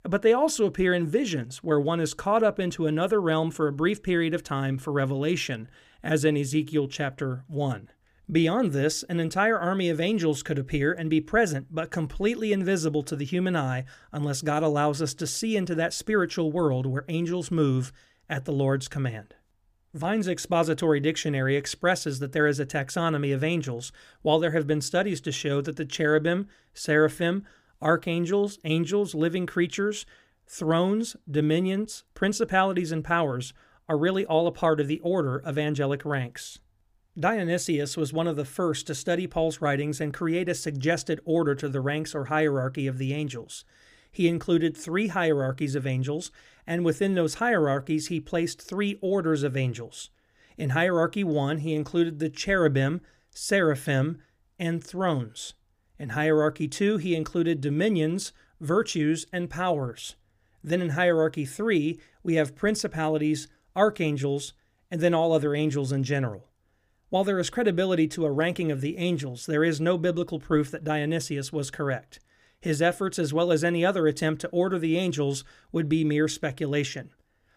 but they also appear in visions where one is caught up into another realm for a brief period of time for revelation as in Ezekiel chapter 1. Beyond this, an entire army of angels could appear and be present, but completely invisible to the human eye unless God allows us to see into that spiritual world where angels move at the Lord's command. Vine's expository dictionary expresses that there is a taxonomy of angels, while there have been studies to show that the cherubim, seraphim, archangels, angels, living creatures, thrones, dominions, principalities, and powers are really all a part of the order of angelic ranks. Dionysius was one of the first to study Paul's writings and create a suggested order to the ranks or hierarchy of the angels. He included three hierarchies of angels, and within those hierarchies, he placed three orders of angels. In hierarchy 1, he included the cherubim, seraphim, and thrones. In hierarchy 2, he included dominions, virtues, and powers. Then in hierarchy 3, we have principalities, archangels, and then all other angels in general. While there is credibility to a ranking of the angels, there is no biblical proof that Dionysius was correct. His efforts as well as any other attempt to order the angels would be mere speculation.